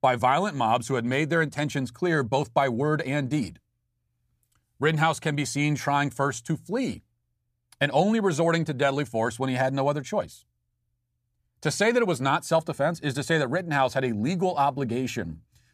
by violent mobs who had made their intentions clear both by word and deed. Rittenhouse can be seen trying first to flee and only resorting to deadly force when he had no other choice. To say that it was not self defense is to say that Rittenhouse had a legal obligation